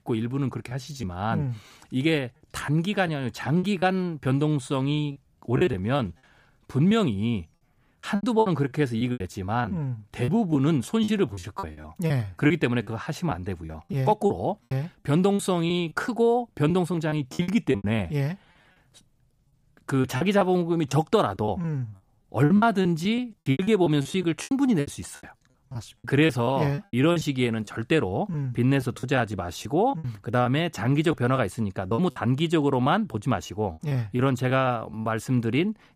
일부는 그렇게 하시지만 음. 이게 단기간이 아니라 장기간 변동성이 오래되면 분명히 한두 번은 그렇게 해서 이익을 냈지만 음. 대부분은 손실을 보실 거예요. 예. 그렇기 때문에 그거 하시면 안 되고요. 예. 거꾸로 예. 변동성이 크고 변동성장이 길기 때문에. 예. 그, 자기 자본금이 적더라도 음. 얼마든지 길게 보면 수익을 충분히 낼수 있어요. 맞습니다. 그래서 예. 이런 시기에는 절대로 빚내서 음. 투자하지 마시고 음. 그 다음에 장기적 변화가 있으니까 너무 단기적으로만 보지 마시고 예. 이런 제가 말씀드린